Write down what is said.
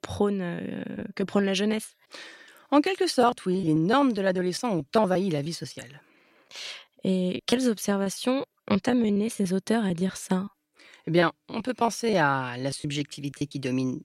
prône, euh, que prône la jeunesse En quelque sorte, oui. Les normes de l'adolescent ont envahi la vie sociale. Et quelles observations ont amené ces auteurs à dire ça Eh bien, on peut penser à la subjectivité qui domine